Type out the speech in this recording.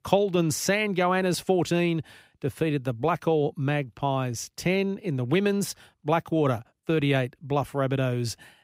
Colden, San Goannas, 14, defeated the Blackall Magpies, 10. In the women's, Blackwater, 38, Bluff Rabbitohs,